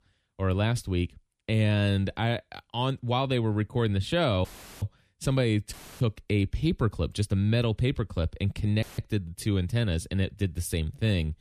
or last week, and I on while they were recording the show somebody took a paper clip just a metal paper clip and connected the two antennas and it did the same thing